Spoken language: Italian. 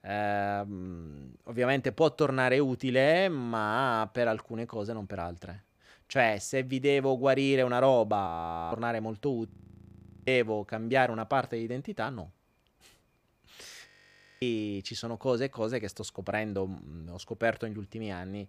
eh, ovviamente può tornare utile, ma per alcune cose non per altre. Cioè, se vi devo guarire una roba, tornare molto utile, devo cambiare una parte di identità no. ci sono cose e cose che sto scoprendo, mh, ho scoperto negli ultimi anni